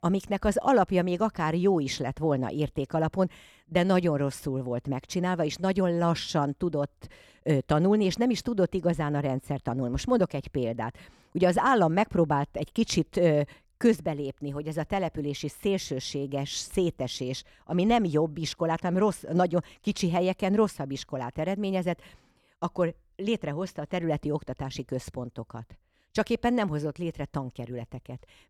amiknek az alapja még akár jó is lett volna értékalapon, de nagyon rosszul volt megcsinálva, és nagyon lassan tudott ö, tanulni, és nem is tudott igazán a rendszer tanulni. Most mondok egy példát. Ugye az állam megpróbált egy kicsit ö, közbelépni, hogy ez a települési szélsőséges szétesés, ami nem jobb iskolát, hanem rossz, nagyon kicsi helyeken rosszabb iskolát eredményezett, akkor létrehozta a területi oktatási központokat. Csak éppen nem hozott létre tankerületeket.